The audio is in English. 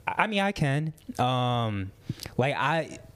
i mean i can um, like i